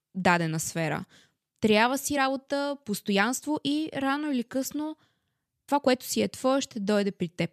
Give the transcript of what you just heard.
дадена сфера. Трябва си работа, постоянство и рано или късно, това, което си е твое, ще дойде при